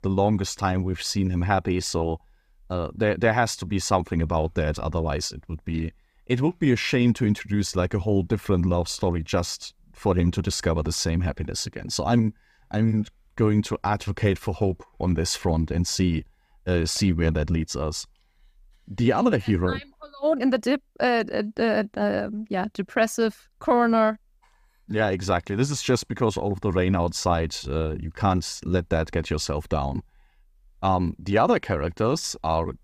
the longest time we've seen him happy so... Uh, there, there, has to be something about that. Otherwise, it would be it would be a shame to introduce like a whole different love story just for him to discover the same happiness again. So I'm, I'm going to advocate for hope on this front and see, uh, see where that leads us. The other hero, I'm alone in the dip, uh, uh, uh, uh, yeah, depressive corner. Yeah, exactly. This is just because all of the rain outside. Uh, you can't let that get yourself down. Um, the other characters are